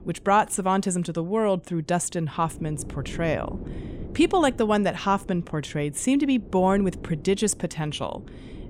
which brought savantism to the world through Dustin Hoffman's portrayal. People like the one that Hoffman portrayed seem to be born with prodigious potential,